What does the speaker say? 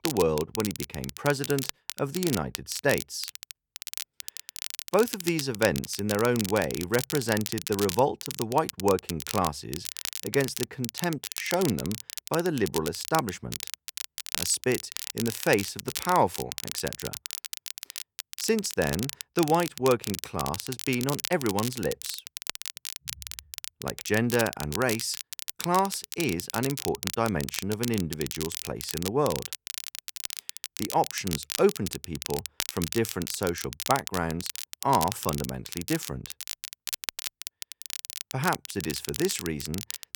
the world when he became President of the United States. Both of these events, in their own way, represented the revolt of the white working classes against the contempt shown them by the liberal establishment a spit in the face of the powerful, etc. Since then, the white working class has been on everyone's lips. Like gender and race, class is an important dimension of an individual's place in the world. The options open to people from different social backgrounds. Are fundamentally different. Perhaps it is for this reason